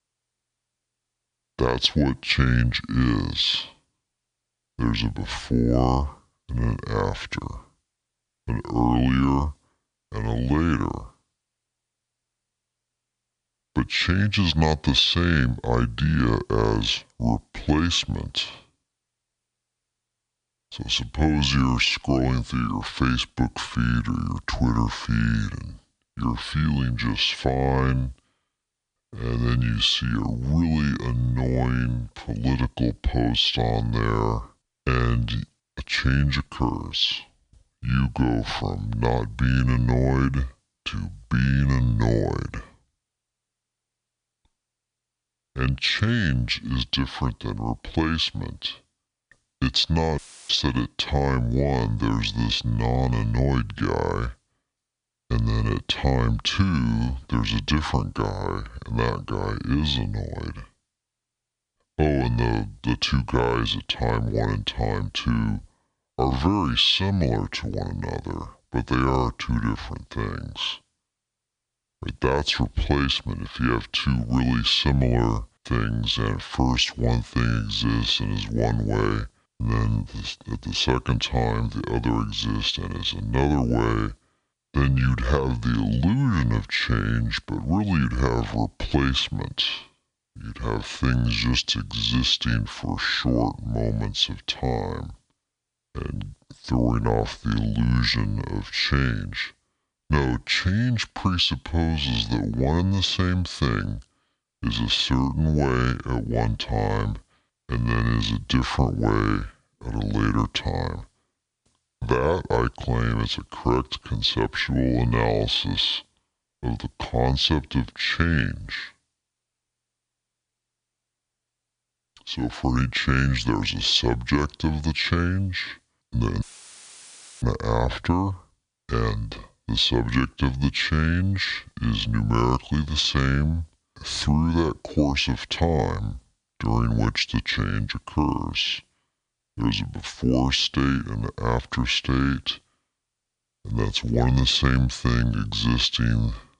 That's what change is. There's a before and an after, an earlier and a later. But change is not the same idea as replacement. So, suppose you're scrolling through your Facebook feed or your Twitter feed and you're feeling just fine, and then you see a really annoying political post on there and a change occurs. You go from not being annoyed to being annoyed. And change is different than replacement. It's not just that at time one, there's this non annoyed guy, and then at time two, there's a different guy, and that guy is annoyed. Oh, and the, the two guys at time one and time two are very similar to one another, but they are two different things. Right, that's replacement. If you have two really similar things, and at first one thing exists and is one way, and then the, at the second time, the other exists and is another way, then you'd have the illusion of change, but really you'd have replacement. You'd have things just existing for short moments of time and throwing off the illusion of change. No, change presupposes that one and the same thing is a certain way at one time and then is a different way at a later time. That, I claim, is a correct conceptual analysis. Of the concept of change. So for any change, there's a subject of the change, and then and after, and the subject of the change is numerically the same through that course of time during which the change occurs. There's a before state and an after state, and that's one and the same thing existing